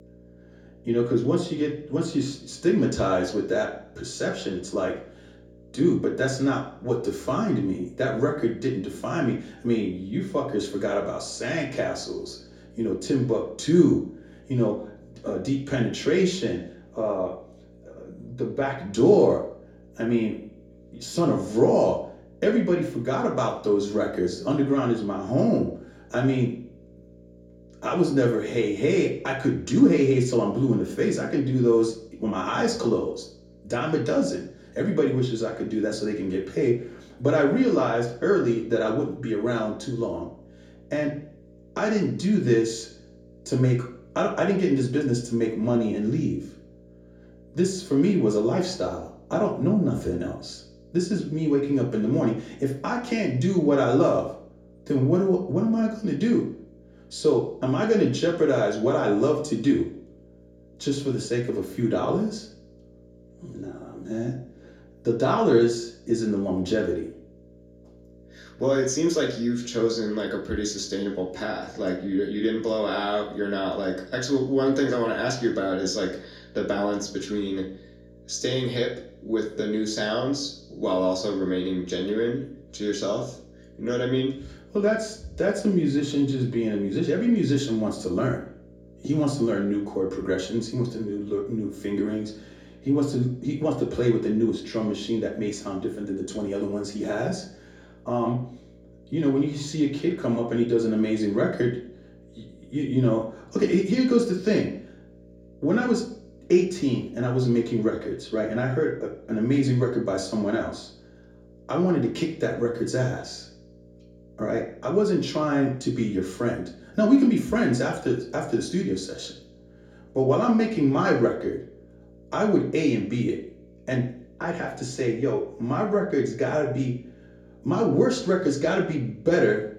you know because once you get once you stigmatize with that perception it's like dude but that's not what defined me that record didn't define me i mean you fuckers forgot about Sandcastles, you know tim buck 2 you know uh, deep penetration uh, uh, the back door i mean son of raw everybody forgot about those records underground is my home i mean I was never hey, hey. I could do hey, hey, so I'm blue in the face. I can do those with my eyes closed, dime a dozen. Everybody wishes I could do that so they can get paid. But I realized early that I wouldn't be around too long. And I didn't do this to make, I, don't, I didn't get in this business to make money and leave. This for me was a lifestyle. I don't know nothing else. This is me waking up in the morning. If I can't do what I love, then what, do, what am I gonna do? So am I gonna jeopardize what I love to do just for the sake of a few dollars? Nah, man. The dollars is in the longevity. Well, it seems like you've chosen like a pretty sustainable path. Like you you didn't blow out, you're not like actually one of the things I want to ask you about is like the balance between staying hip with the new sounds while also remaining genuine to yourself. You know what I mean? Well, that's, that's a musician just being a musician. Every musician wants to learn. He wants to learn new chord progressions, he wants to learn new, new fingerings, he wants, to, he wants to play with the newest drum machine that may sound different than the 20 other ones he has. Um, you know, when you see a kid come up and he does an amazing record, you, you know, okay, here goes the thing. When I was 18 and I was making records, right, and I heard a, an amazing record by someone else, I wanted to kick that record's ass all right i wasn't trying to be your friend now we can be friends after, after the studio session but while i'm making my record i would a and b it and i'd have to say yo my record's gotta be my worst record's gotta be better